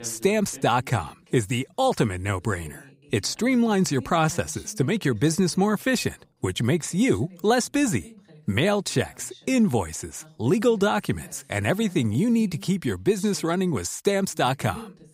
Stamps.com is the ultimate no brainer. It streamlines your processes to make your business more efficient, which makes you less busy. Mail checks, invoices, legal documents, and everything you need to keep your business running with Stamps.com